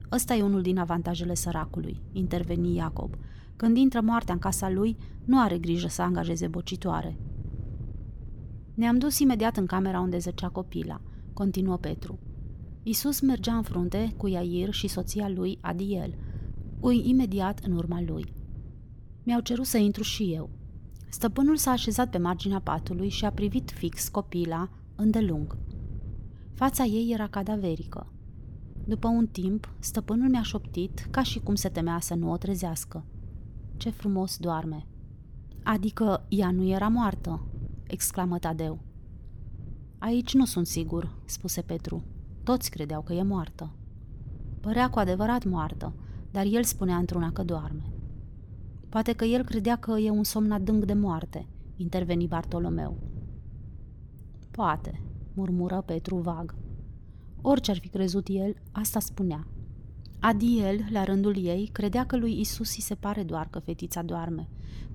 Ăsta e unul din avantajele săracului, interveni Iacob. Când intră moartea în casa lui, nu are grijă să angajeze bocitoare. Ne-am dus imediat în camera unde zăcea copila, continuă Petru. Isus mergea în frunte cu iir și soția lui, Adiel, ui imediat în urma lui. Mi-au cerut să intru și eu. Stăpânul s-a așezat pe marginea patului și a privit fix copila îndelung. Fața ei era cadaverică. După un timp, stăpânul mi-a șoptit, ca și cum se temea să nu o trezească. Ce frumos doarme! Adică ea nu era moartă, exclamă Tadeu. Aici nu sunt sigur, spuse Petru. Toți credeau că e moartă. Părea cu adevărat moartă, dar el spunea într-una că doarme. Poate că el credea că e un somn adânc de moarte, interveni Bartolomeu. Poate, murmură Petru vag. Orice ar fi crezut el, asta spunea. Adiel, la rândul ei, credea că lui Isus îi se pare doar că fetița doarme,